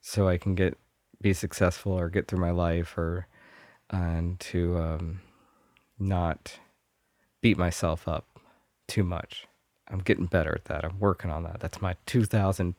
so I can get be successful or get through my life or, and to um, not beat myself up too much. I'm getting better at that. I'm working on that. That's my